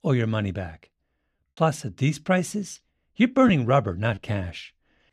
or your money back. Plus, at these prices, you're burning rubber, not cash.